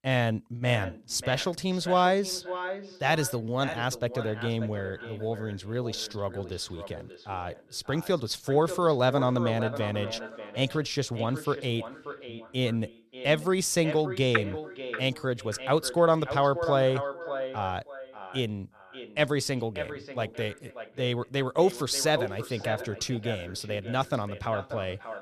and man, special teams wise that is the one aspect of their game where the Wolverines really struggled this weekend. Uh, Springfield was four for eleven on the man advantage. Anchorage just one for eight in every single game. Anchorage was outscored on the power play uh, in every single game. Like they, they were they were zero for seven. I think after two games, so they had nothing on the power play,